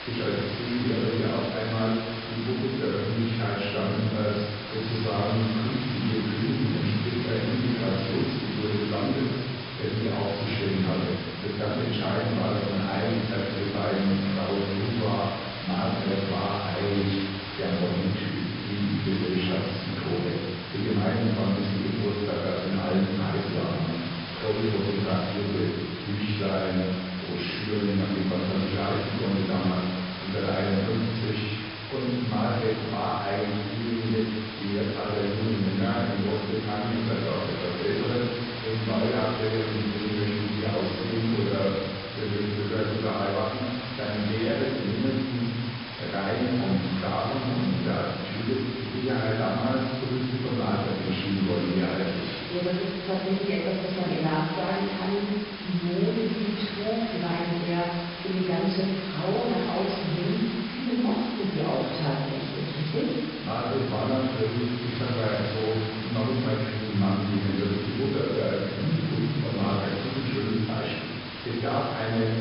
als Zehnjährige auf einmal im Fokus der Öffentlichkeit stand und als sozusagen künftige Königin und sprich eine Integrationsfigur des Landes sich aufzustellen hatte. Das ganz Entscheidende war, dass man eigentlich, als diese beiden Frauen jung war. Margret war eigentlich der Modeltyp, die Gesellschaftsikone. Zu also ihrem 21. Geburtstag gab es in allen Preislagen toll fotografierte Büchlein, Broschüren, je nachdem, was man sich leisten konnte damals. Und seit 51. Und Margret war eigentlich diejenige, die Mehrzahl der jungen Männer in Großbritannien und vielleicht auch etwas älteren, wenn die Wahl gehabt hätte, mit wem möchten sie ausgehen oder mit wem möchten sie vielleicht sogar heiraten, dann wäre zumindestens, Rein vom Charme und der Attitüde, mit Sicherheit damals zugunsten von Margret entschieden worden, mehrheitlich. Ja, das ist tatsächlich etwas, was man ihr nachsagen kann. Die Mode, die sie trug, sie war eine sehr elegante Frau nach außen hin. Viele mochten sie auch tatsächlich, richtig? Margret war natürlich, ich sage mal so, man muss mal Queen Mom nehmen. Das ist die Mutter der Queen und von Margret. Das ist ein schönes Beispiel. Es gab eine